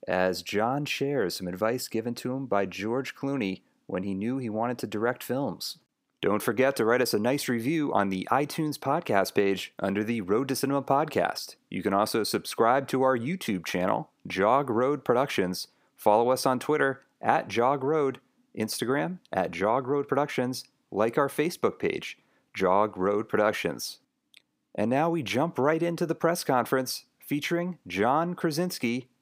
as John shares some advice given to him by George Clooney when he knew he wanted to direct films. Don't forget to write us a nice review on the iTunes podcast page under the Road to Cinema podcast. You can also subscribe to our YouTube channel, Jog Road Productions. Follow us on Twitter at Jog Road. Instagram at Jog Road Productions. Like our Facebook page, Jog Road Productions. And now we jump right into the press conference featuring John Krasinski,